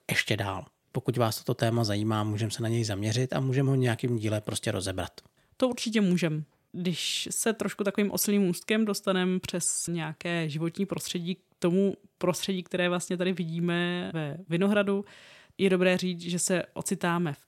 ještě dál pokud vás toto téma zajímá, můžeme se na něj zaměřit a můžeme ho nějakým díle prostě rozebrat. To určitě můžeme. Když se trošku takovým oslým ústkem dostaneme přes nějaké životní prostředí k tomu prostředí, které vlastně tady vidíme ve Vinohradu, je dobré říct, že se ocitáme v